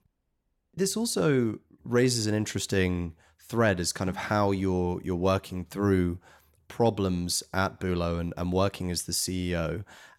This also raises an interesting thread as kind of how you're you're working through problems at Bulo and, and working as the CEO.